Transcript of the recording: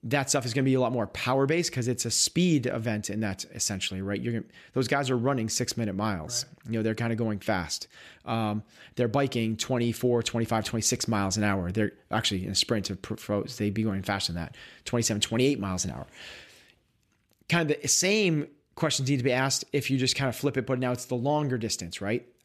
that stuff is going to be a lot more power based because it's a speed event, in that essentially, right? You're to, Those guys are running six minute miles. Right. You know, They're kind of going fast. Um, they're biking 24, 25, 26 miles an hour. They're actually in a sprint, they'd be going faster than that, 27, 28 miles an hour. Kind of the same. Questions need to be asked if you just kind of flip it. But now it's the longer distance, right?